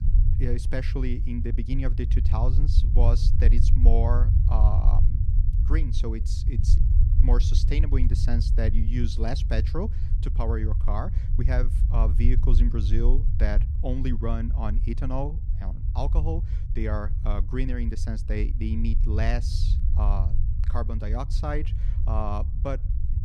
especially in the beginning of the two thousands, was that it's more um, green. So it's it's. More sustainable in the sense that you use less petrol to power your car. We have uh, vehicles in Brazil that only run on ethanol and alcohol. They are uh, greener in the sense they, they emit less uh, carbon dioxide. Uh, but